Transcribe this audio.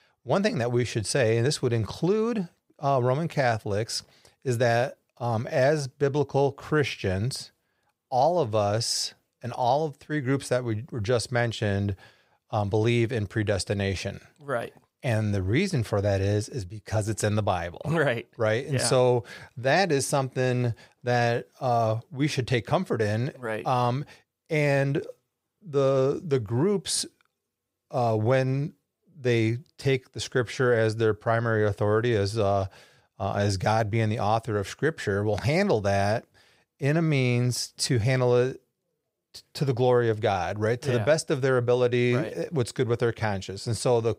one thing that we should say, and this would include uh, Roman Catholics, is that um, as biblical Christians, all of us and all of three groups that we were just mentioned um, believe in predestination, right? And the reason for that is is because it's in the Bible, right? Right? And yeah. so that is something that uh, we should take comfort in, right? Um, and the the groups uh, when they take the scripture as their primary authority, as uh, uh, as God being the author of scripture, will handle that. In a means to handle it to the glory of God, right to yeah. the best of their ability, right. what's good with their conscience. And so the